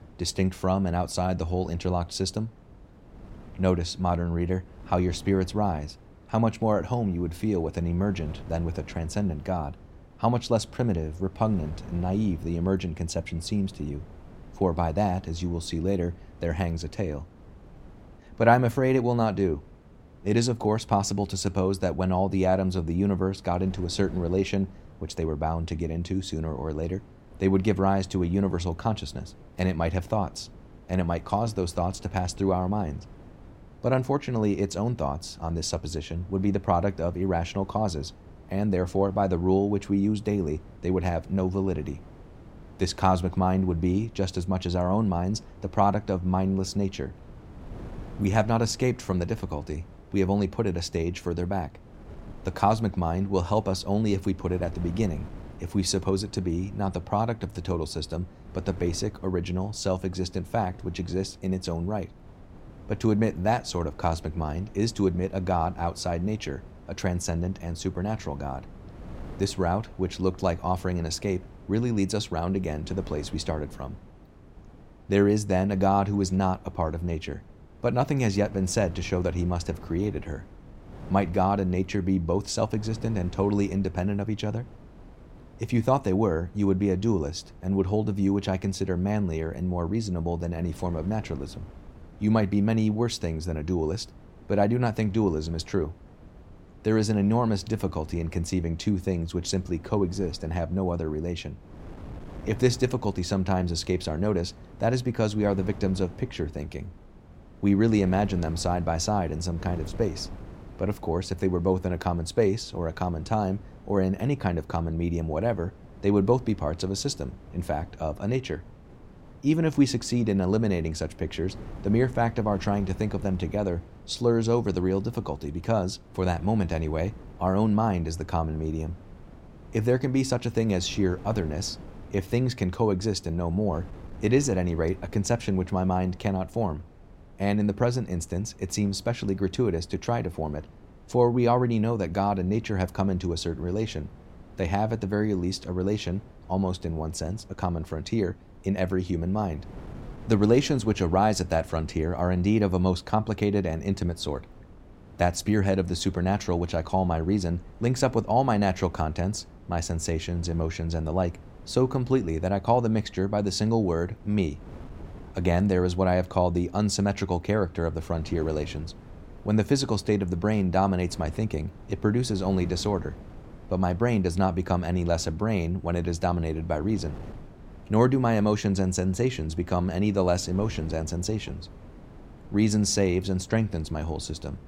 distinct from and outside the whole interlocked system? Notice, modern reader, how your spirits rise, how much more at home you would feel with an emergent than with a transcendent God. How much less primitive, repugnant, and naive the emergent conception seems to you, for by that, as you will see later, there hangs a tale. But I am afraid it will not do. It is, of course, possible to suppose that when all the atoms of the universe got into a certain relation, which they were bound to get into sooner or later, they would give rise to a universal consciousness, and it might have thoughts, and it might cause those thoughts to pass through our minds. But unfortunately, its own thoughts, on this supposition, would be the product of irrational causes. And therefore, by the rule which we use daily, they would have no validity. This cosmic mind would be, just as much as our own minds, the product of mindless nature. We have not escaped from the difficulty, we have only put it a stage further back. The cosmic mind will help us only if we put it at the beginning, if we suppose it to be not the product of the total system, but the basic, original, self existent fact which exists in its own right. But to admit that sort of cosmic mind is to admit a God outside nature. A transcendent and supernatural God. This route, which looked like offering an escape, really leads us round again to the place we started from. There is, then, a God who is not a part of nature, but nothing has yet been said to show that he must have created her. Might God and nature be both self existent and totally independent of each other? If you thought they were, you would be a dualist and would hold a view which I consider manlier and more reasonable than any form of naturalism. You might be many worse things than a dualist, but I do not think dualism is true. There is an enormous difficulty in conceiving two things which simply coexist and have no other relation. If this difficulty sometimes escapes our notice, that is because we are the victims of picture thinking. We really imagine them side by side in some kind of space. But of course, if they were both in a common space, or a common time, or in any kind of common medium whatever, they would both be parts of a system, in fact, of a nature. Even if we succeed in eliminating such pictures, the mere fact of our trying to think of them together slurs over the real difficulty because, for that moment anyway, our own mind is the common medium. If there can be such a thing as sheer otherness, if things can coexist and no more, it is at any rate a conception which my mind cannot form. And in the present instance, it seems specially gratuitous to try to form it, for we already know that God and nature have come into a certain relation. They have at the very least a relation, almost in one sense, a common frontier, in every human mind. The relations which arise at that frontier are indeed of a most complicated and intimate sort. That spearhead of the supernatural which I call my reason links up with all my natural contents, my sensations, emotions, and the like, so completely that I call the mixture by the single word me. Again, there is what I have called the unsymmetrical character of the frontier relations. When the physical state of the brain dominates my thinking, it produces only disorder but my brain does not become any less a brain when it is dominated by reason nor do my emotions and sensations become any the less emotions and sensations reason saves and strengthens my whole system